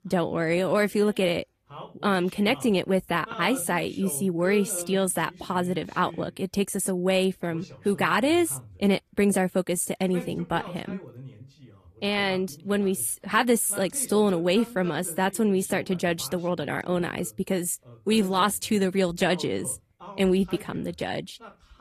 don't worry. Or if you look at it, um, connecting it with that eyesight you see worry steals that positive outlook it takes us away from who god is and it brings our focus to anything but him and when we have this like stolen away from us that's when we start to judge the world in our own eyes because we've lost to the real judges and we've become the judge